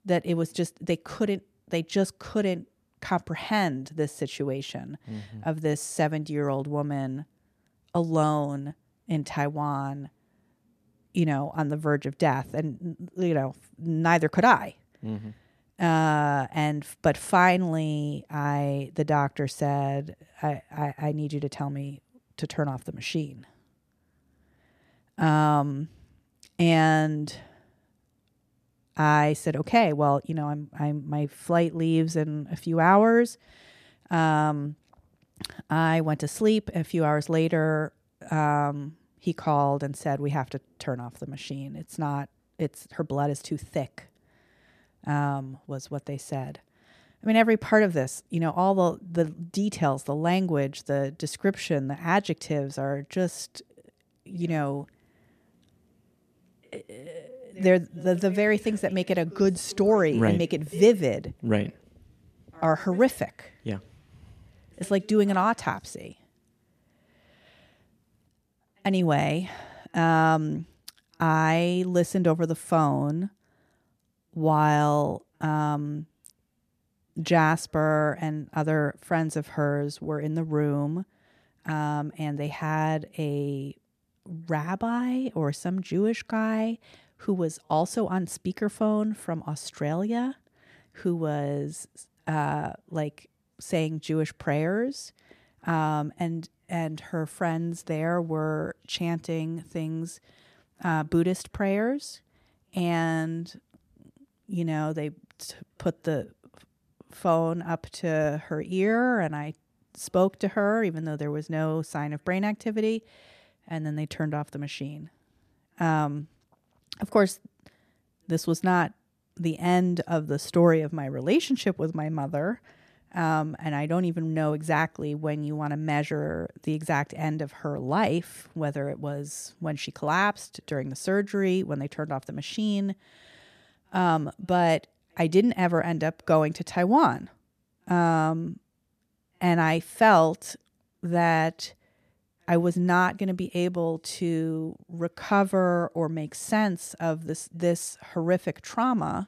That it was just they couldn't they just couldn't comprehend this situation mm-hmm. of this 70-year-old woman alone in Taiwan, you know, on the verge of death. And you know, neither could I. mm mm-hmm. Uh and but finally I the doctor said, I, I, I need you to tell me to turn off the machine. Um and I said, Okay, well, you know, I'm I'm my flight leaves in a few hours. Um I went to sleep. A few hours later, um, he called and said, We have to turn off the machine. It's not, it's her blood is too thick. Um, was what they said i mean every part of this you know all the, the details the language the description the adjectives are just you know they're the, the very things that make it a good story right. and make it vivid right are horrific yeah it's like doing an autopsy anyway um, i listened over the phone while um, Jasper and other friends of hers were in the room, um, and they had a rabbi or some Jewish guy who was also on speakerphone from Australia who was uh, like saying Jewish prayers um, and and her friends there were chanting things uh, Buddhist prayers and you know, they t- put the phone up to her ear and I spoke to her, even though there was no sign of brain activity. And then they turned off the machine. Um, of course, this was not the end of the story of my relationship with my mother. Um, and I don't even know exactly when you want to measure the exact end of her life, whether it was when she collapsed during the surgery, when they turned off the machine. Um, but I didn't ever end up going to Taiwan. Um, and I felt that I was not going to be able to recover or make sense of this, this horrific trauma